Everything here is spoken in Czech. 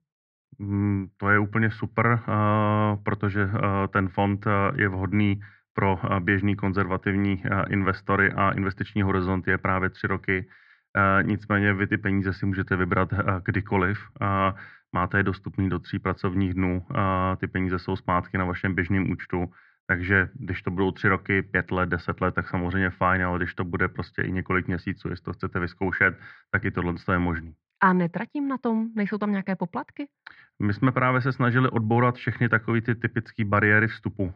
To je úplně super, protože ten fond je vhodný pro běžný konzervativní investory a investiční horizont je právě tři roky. Nicméně vy ty peníze si můžete vybrat kdykoliv. Máte je dostupný do tří pracovních dnů, ty peníze jsou zpátky na vašem běžném účtu, takže když to budou tři roky, pět let, deset let, tak samozřejmě fajn, ale když to bude prostě i několik měsíců, jestli to chcete vyzkoušet, tak i tohle to je možný. A netratím na tom? Nejsou tam nějaké poplatky? My jsme právě se snažili odbourat všechny takové ty typické bariéry vstupu,